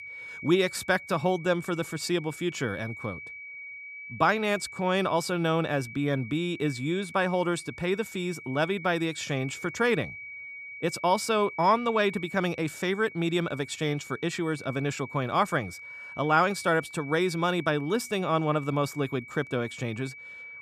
We expect to hold them for the foreseeable future, end quote. Binance Coin, also known as BNB, is used by holders to pay the fees levied by the exchange for trading. It's also on the way to becoming a favorite medium of exchange for issuers of initial coin offerings, allowing startups to raise money by listing on one of the most liquid crypto exchanges